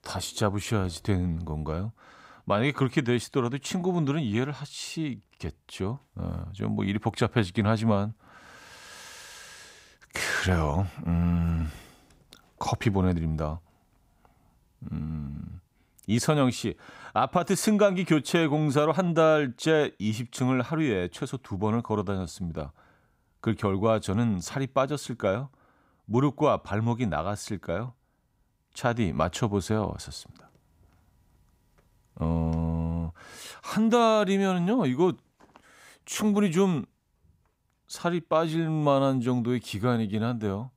다시 잡으셔야지 된 건가요? 만약에 그렇게 되시더라도 친구분들은 이해를 하시겠죠. 지금 어, 뭐 일이 복잡해지긴 하지만 그래요. 음 커피 보내드립니다. 음 이선영 씨 아파트 승강기 교체 공사로 한 달째 20층을 하루에 최소 두 번을 걸어다녔습니다. 그 결과 저는 살이 빠졌을까요? 무릎과 발목이 나갔을까요? 차디 맞춰 보세요. 왔습니다. 어. 한달이면요 이거 충분히 좀 살이 빠질 만한 정도의 기간이긴 한데요.